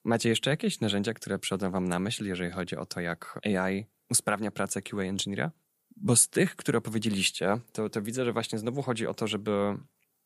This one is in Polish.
Macie jeszcze jakieś narzędzia, które przychodzą wam na myśl, jeżeli chodzi o to, jak AI usprawnia pracę QA Engineera? Bo z tych, które powiedzieliście, to, to widzę, że właśnie znowu chodzi o to, żeby